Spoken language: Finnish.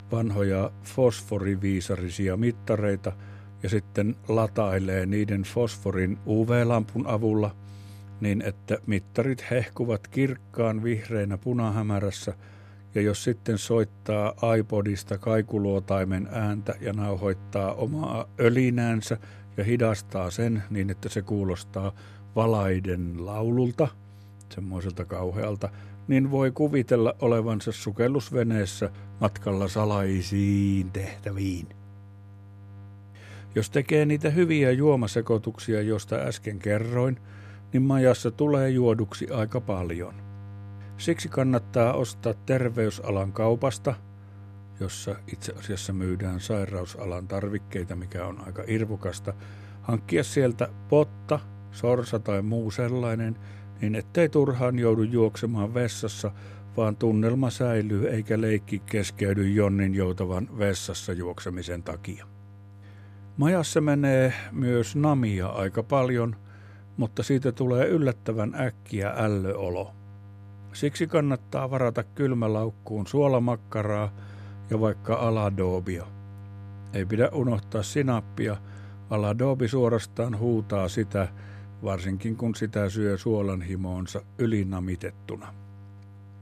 vanhoja fosforiviisarisia mittareita, ja sitten latailee niiden fosforin UV-lampun avulla niin, että mittarit hehkuvat kirkkaan vihreänä punahämärässä. Ja jos sitten soittaa iPodista kaikuluotaimen ääntä ja nauhoittaa omaa ölinäänsä ja hidastaa sen niin, että se kuulostaa valaiden laululta, semmoiselta kauhealta, niin voi kuvitella olevansa sukellusveneessä matkalla salaisiin tehtäviin. Jos tekee niitä hyviä juomasekotuksia, joista äsken kerroin, niin majassa tulee juoduksi aika paljon. Siksi kannattaa ostaa terveysalan kaupasta, jossa itse asiassa myydään sairausalan tarvikkeita, mikä on aika irvokasta, hankkia sieltä potta, sorsa tai muu sellainen, niin ettei turhaan joudu juoksemaan vessassa, vaan tunnelma säilyy eikä leikki keskeydy jonnin joutavan vessassa juoksemisen takia. Majassa menee myös namia aika paljon, mutta siitä tulee yllättävän äkkiä ällöolo. Siksi kannattaa varata kylmälaukkuun suolamakkaraa ja vaikka aladoobia. Ei pidä unohtaa sinappia, aladoobi suorastaan huutaa sitä, varsinkin kun sitä syö suolanhimoonsa ylinamitettuna.